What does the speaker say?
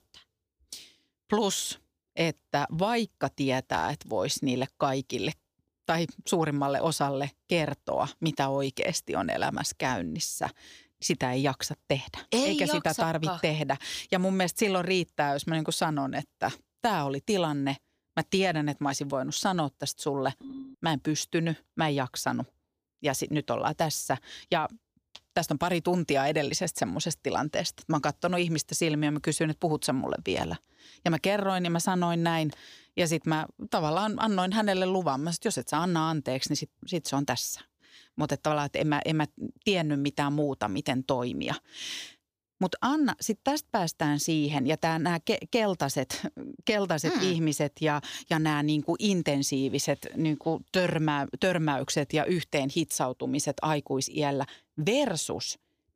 Plus, että vaikka tietää, että voisi niille kaikille tai suurimmalle osalle kertoa, mitä oikeasti on elämässä käynnissä, sitä ei jaksa tehdä. Ei Eikä jaksakaan. sitä tarvitse tehdä. Ja mun mielestä silloin riittää, jos mä niin kuin sanon, että tämä oli tilanne, mä tiedän, että mä olisin voinut sanoa tästä sulle, mä en pystynyt, mä en jaksanut ja sit nyt ollaan tässä. Ja tästä on pari tuntia edellisestä semmoisesta tilanteesta. Mä oon katsonut ihmistä silmiä ja mä kysyin, että puhut sä mulle vielä. Ja mä kerroin ja mä sanoin näin ja sitten mä tavallaan annoin hänelle luvan, mä sit, jos et sä anna anteeksi, niin sitten sit se on tässä. Mutta et tavallaan, että en mä, en mä tiennyt mitään muuta, miten toimia. Mutta Anna, tästä päästään siihen ja nämä ke, keltaiset hmm. ihmiset ja, ja nämä niinku intensiiviset niinku törmä, törmäykset ja yhteen hitsautumiset aikuisiellä versus